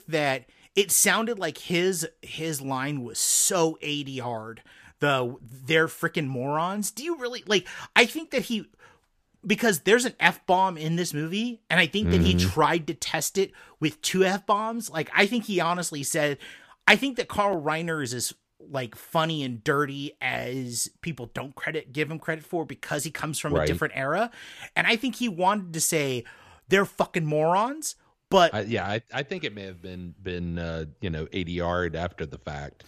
that it sounded like his his line was so eighty hard? The they're freaking morons. Do you really like? I think that he because there's an f bomb in this movie, and I think mm-hmm. that he tried to test it with two f bombs. Like, I think he honestly said, "I think that Carl Reiner is his – like funny and dirty as people don't credit give him credit for because he comes from right. a different era and i think he wanted to say they're fucking morons but I, yeah I, I think it may have been been uh, you know adr yard after the fact